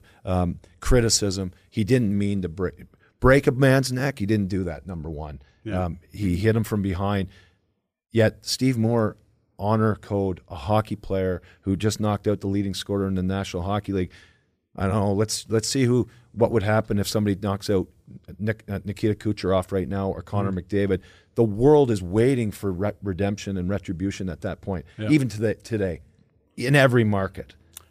um, criticism. He didn't mean to break break a man's neck he didn't do that number one yeah. um, he hit him from behind yet Steve Moore honor code a hockey player who just knocked out the leading scorer in the National Hockey League I don't know let's let's see who what would happen if somebody knocks out Nick, uh, Nikita Kuchar off right now or Connor mm-hmm. McDavid the world is waiting for re- redemption and retribution at that point yeah. even today today in every market